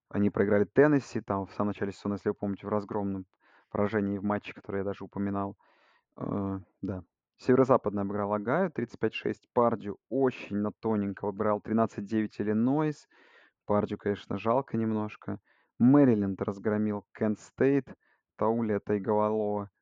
Они проиграли Теннесси. Там в самом начале сезона, если вы помните, в разгромном поражении в матче, который я даже упоминал. Uh, да. Северо-западная обыграл Агаю. 35-6. Пардю очень на тоненько выбирал. 13-9 Иллинойс. конечно, жалко немножко. Мэриленд разгромил Кент Стейт. Таулия Тайговалова.